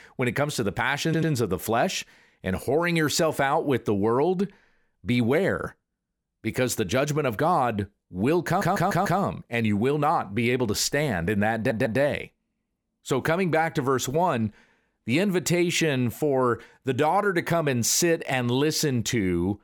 when it comes to the passions of the flesh and whoring yourself out with the world beware because the judgment of god Will come and you will not be able to stand in that day. So, coming back to verse 1, the invitation for the daughter to come and sit and listen to